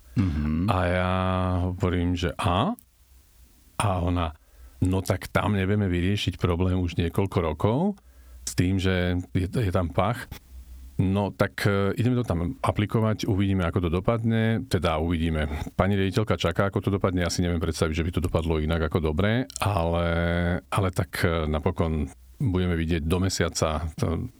Mm-hmm. A ja hovorím, že a? A ona, no tak tam nevieme vyriešiť problém už niekoľko rokov s tým, že je, je tam pach. No tak e, ideme to tam aplikovať, uvidíme, ako to dopadne. Teda uvidíme, pani riaditeľka čaká, ako to dopadne. Asi ja neviem predstaviť, že by to dopadlo inak ako dobre, ale, ale tak e, napokon budeme vidieť do mesiaca, to,